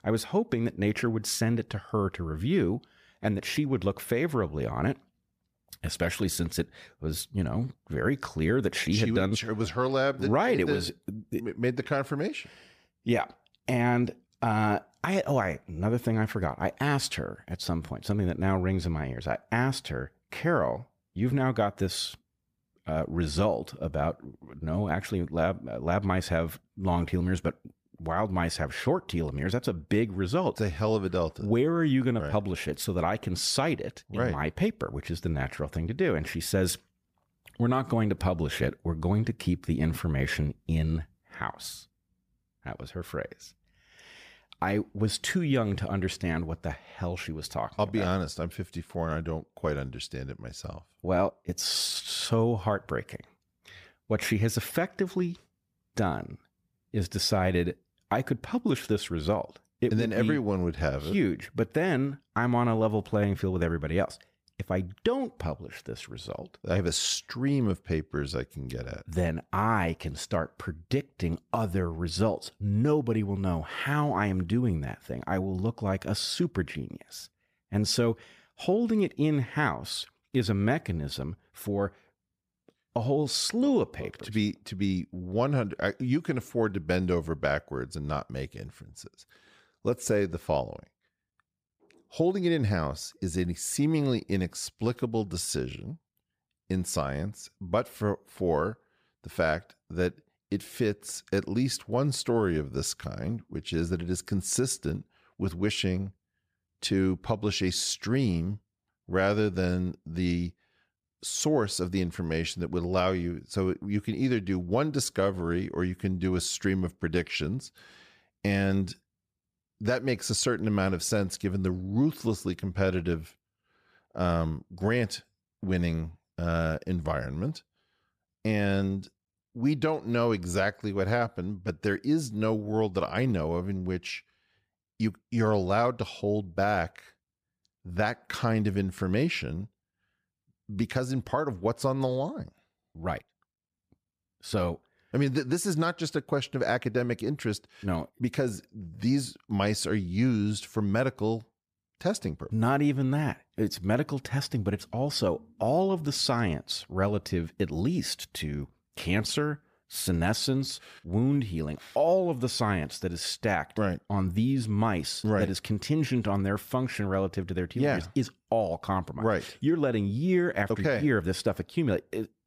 i was hoping that nature would send it to her to review and that she would look favorably on it especially since it was you know very clear that she, she had done it was her lab that right made, it that, was made the confirmation yeah and uh i oh i another thing i forgot i asked her at some point something that now rings in my ears i asked her carol you've now got this uh, result about no actually lab lab mice have long telomeres but Wild mice have short telomeres. That's a big result. It's a hell of a delta. Where are you going right. to publish it so that I can cite it in right. my paper, which is the natural thing to do? And she says, We're not going to publish it. We're going to keep the information in house. That was her phrase. I was too young to understand what the hell she was talking about. I'll be about. honest, I'm 54 and I don't quite understand it myself. Well, it's so heartbreaking. What she has effectively done is decided. I could publish this result. And then everyone would have huge, it. Huge. But then I'm on a level playing field with everybody else. If I don't publish this result, I have a stream of papers I can get at. Then I can start predicting other results. Nobody will know how I am doing that thing. I will look like a super genius. And so holding it in house is a mechanism for a whole slew of papers to be to be 100 you can afford to bend over backwards and not make inferences let's say the following holding it in house is a seemingly inexplicable decision in science but for for the fact that it fits at least one story of this kind which is that it is consistent with wishing to publish a stream rather than the source of the information that would allow you, so you can either do one discovery or you can do a stream of predictions. And that makes a certain amount of sense given the ruthlessly competitive um, grant winning uh, environment. And we don't know exactly what happened, but there is no world that I know of in which you you're allowed to hold back that kind of information. Because, in part of what's on the line, right. So, I mean, th- this is not just a question of academic interest, no, because these mice are used for medical testing purposes. Not even that. It's medical testing, but it's also all of the science relative, at least, to cancer. Senescence, wound healing, all of the science that is stacked right. on these mice right. that is contingent on their function relative to their telomeres yeah. is all compromised. Right. You're letting year after okay. year of this stuff accumulate. It, it,